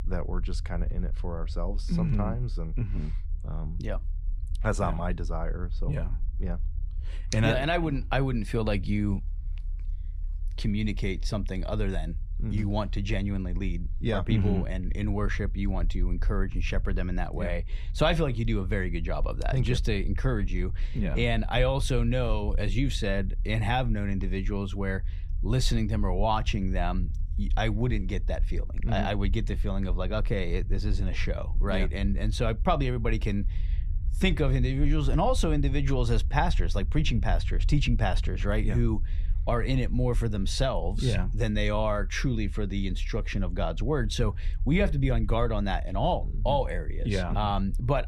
that we're just kind of in it for ourselves sometimes mm-hmm. and mm-hmm. Um, yeah that's yeah. not my desire so yeah yeah, and, yeah. I, and i wouldn't i wouldn't feel like you communicate something other than mm-hmm. you want to genuinely lead yeah. people mm-hmm. and in worship you want to encourage and shepherd them in that way yeah. so i feel like you do a very good job of that Thank just you. to encourage you yeah. and i also know as you've said and have known individuals where listening to them or watching them I wouldn't get that feeling. Mm-hmm. I, I would get the feeling of like, okay, it, this isn't a show, right? Yeah. And and so I, probably everybody can think of individuals and also individuals as pastors, like preaching pastors, teaching pastors, right? Yeah. Who are in it more for themselves yeah. than they are truly for the instruction of God's word. So we have to be on guard on that in all mm-hmm. all areas. Yeah. Um, but